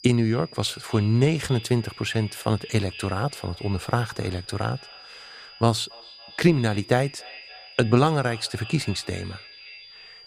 In New York was voor 29% van het electoraat, van het ondervraagde electoraat, was criminaliteit het belangrijkste verkiezingsthema.